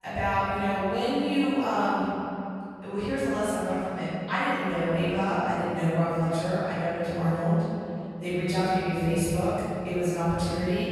about you know when you um here's the lesson i learned from it i didn't know ava i didn't know rob fletcher i never met arnold they reached out to me via facebook it was an opportunity